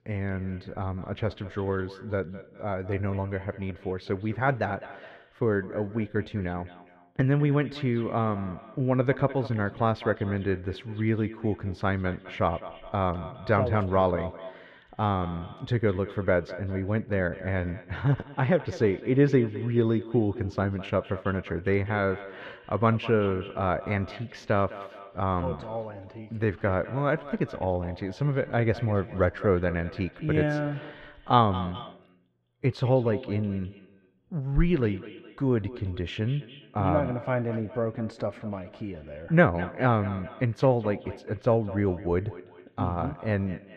and um, a chest of drawers that uh, they no longer have need for so we've had that for a week or two now and then we went to um, one of the couples in our class recommended this really cool consignment shop um, downtown raleigh um to go look for beds and we went there and I have to say it is a really cool consignment shop for furniture. They have a bunch of uh antique stuff. Um oh, it's all antique. They've got well I don't think it's all antique. Some of it I guess more retro than antique, but yeah. it's um it's all like in really good condition. You're um, not gonna find any broken stuff from IKEA there. No. Um and it's all like it's it's all real wood. Uh mm-hmm. and